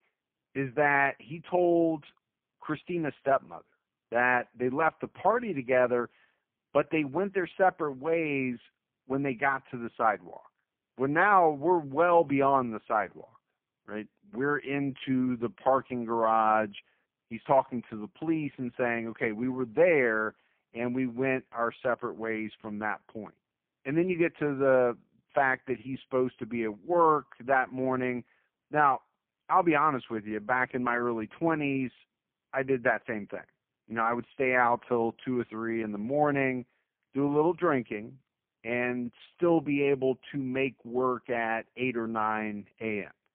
is that he told Christina's stepmother that they left the party together, but they went their separate ways when they got to the sidewalk. Well now we're well beyond the sidewalk. Right. We're into the parking garage. He's talking to the police and saying, okay, we were there and we went our separate ways from that point. And then you get to the fact that he's supposed to be at work that morning. Now, I'll be honest with you. Back in my early 20s, I did that same thing. You know, I would stay out till two or three in the morning, do a little drinking, and still be able to make work at eight or nine a.m.